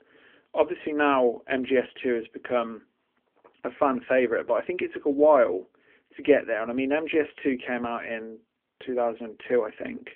Obviously, now MGS2 has become a fan favorite, but I think it took a while to get there. And I mean, MGS2 came out in 2002, I think,